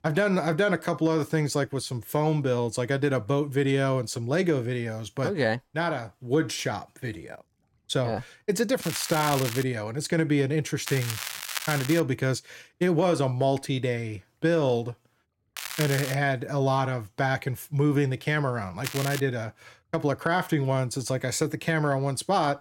I've done I've done a couple other things like with some foam builds like I did a boat video and some Lego videos but okay. not a wood shop video. So yeah. it's a different style of video and it's going to be an interesting kind of deal because it was a multi-day build and it had a lot of back and f- moving the camera around. Like when I did a couple of crafting ones it's like I set the camera on one spot,